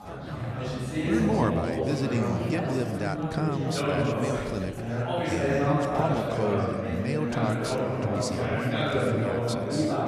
Learn more by visiting giblib.com slash mayoclinic and use promo code MAYOTALKS to receive one month of free access.